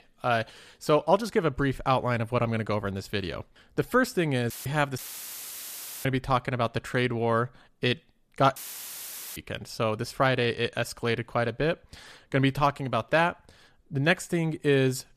Uh, so I'll just give a brief outline of what I'm gonna go over in this video. The first thing is have this gonna be talking about the trade war. It got weekend. So this Friday it escalated quite a bit. Gonna be talking about that. The next thing is